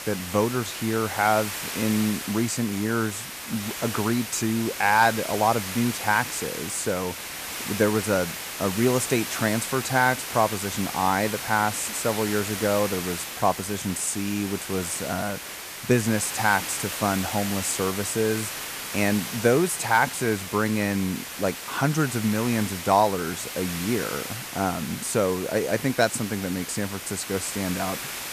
that voters here have, in recent years, agreed to add a lot of new taxes. So there was a, a real estate transfer tax proposition I that passed several years ago. There was proposition C, which was uh, business tax to fund homeless services, and those taxes bring in like hundreds of millions of dollars a year. Um, so I, I think that's something that makes San Francisco stand out